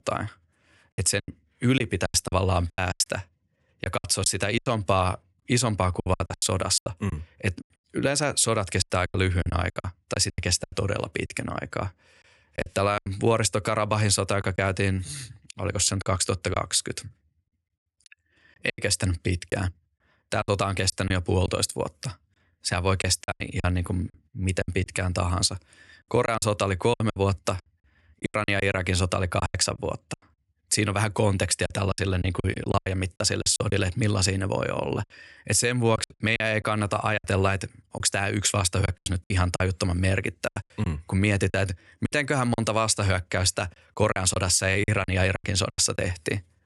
Että sen yli pitäisi tavallaan päästä ja katsoa sitä isompaa, isompaa kuvaa tässä sodassa. Mm. Että yleensä sodat kestää aika lyhyen aikaa tai sinne kestää todella pitkän aikaa. Että tällainen vuoristokarabahin sota, joka käytiin... Mm. Oliko se nyt 2020? Ei kestänyt pitkään. Tämä sota on kestänyt jo puolitoista vuotta. Sehän voi kestää ihan niin kuin miten pitkään tahansa. Korean sota oli kolme vuotta, Iran ja Irakin sota oli kahdeksan vuotta. Siinä on vähän kontekstia tällaisille niin kuin laajamittaisille sodille, että millaisia ne voi olla. Et sen vuoksi meidän ei kannata ajatella, että onko tämä yksi vastahyökkäys nyt ihan tajuttoman merkittävä. Mm. Kun mietitään, että mitenköhän monta vastahyökkäystä Korean sodassa ja Iranin ja Irakin sodassa tehtiin.